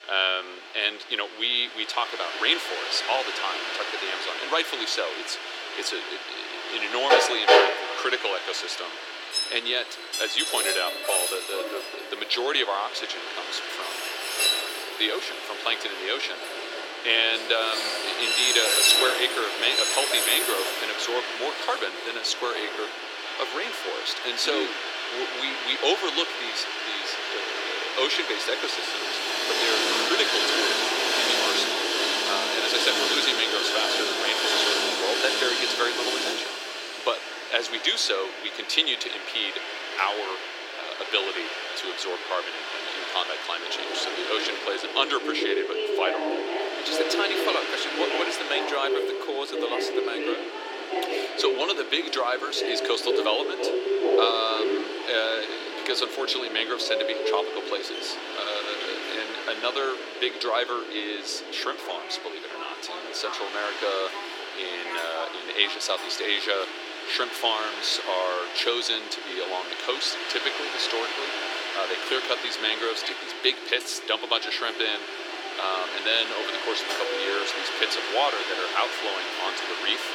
and you know we, we talk about rainforests all the time. We talk about the Amazon, and rightfully so, it's, it's a, it, an enormously impactful critical ecosystem. And yet, as you pointed out, Paul, the, the, the, the majority of our oxygen comes from uh, the ocean, from plankton in the ocean. And um, indeed, a, a square acre of, man- of healthy mangrove can absorb more carbon than a square acre of rainforest. And so mm. we're, we, we overlook these, these uh, ocean-based ecosystems, but they are a critical tool in the arsenal. Uh, and as I said, we're losing mangroves faster than rainforests around the world. That very gets very little attention. But as we do so, we continue to impede our uh, ability. To absorb carbon and, and, and combat climate change. So the ocean plays an underappreciated but vital role. And just a tiny follow up question what, what is the main driver of the cause of the loss of the mangrove? So, one of the big drivers is coastal development, um, uh, because unfortunately mangroves tend to be in tropical places. Uh, and another big driver is shrimp farms, believe it or not, in Central America, in, uh, in Asia, Southeast Asia shrimp farms are chosen to be along the coast typically historically uh, they clear cut these mangroves dig these big pits dump a bunch of shrimp in um, and then over the course of a couple of years these pits of water that are outflowing onto the reef